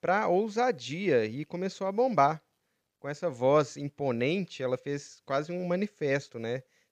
para ousadia e começou a bombar. Com essa voz imponente, ela fez quase um manifesto, né?